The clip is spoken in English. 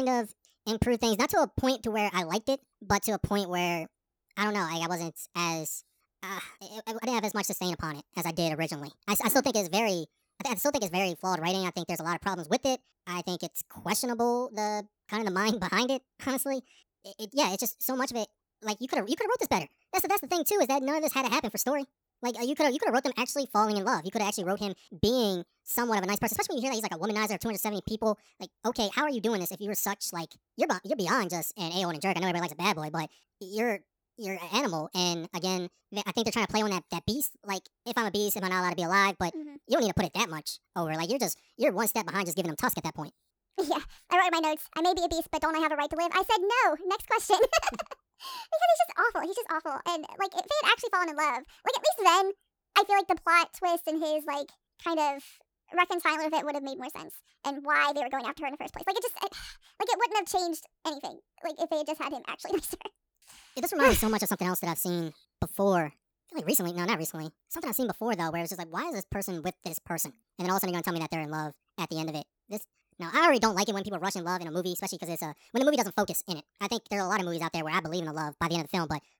of improve things not to a point to where I liked it but to a point where I don't know I, I wasn't as uh, it, it, I didn't have as much sustain upon it as I did originally I, I still think it's very I, th- I still think it's very flawed writing I think there's a lot of problems with it i think it's questionable the kind of the mind behind it honestly it, it yeah it's just so much of it like you could have you could have wrote this better that's the that's the thing too is that none of this had to happen for story like you could have you could have wrote them actually falling in love you could have actually wrote him being somewhat of a nice person especially when you hear that he's like a womanizer of 270 people like okay how are you doing this if you were such like you're bu- you're beyond just an aon and a jerk. I know everybody likes a bad boy, but you're you're an animal. And again, they, I think they're trying to play on that that beast. Like if I'm a beast, am I not allowed to be alive? But mm-hmm. you don't need to put it that much over. Like you're just you're one step behind just giving them tusk at that point. Yeah, I wrote in my notes. I may be a beast, but don't I have a right to live? I said no. Next question. Because he's just awful. He's just awful. And like if they had actually fallen in love, like at least then, I feel like the plot twist and his like kind of reconciling of it would have made more sense and why they were going after her in the first place. Like it just it, like it wouldn't have changed anything, like if they had just had him actually nicer. It yeah, this reminds me so much of something else that I've seen before. I feel like recently. No, not recently something i've seen before though where it was just like why is this person with this person and then all of a sudden you're going to tell me that they're in love at the end of it this no i already don't like it when people rush in love in a movie especially because it's a uh, when the movie doesn't focus in it i think there are a lot of movies out there where i believe in the love by the end of the film but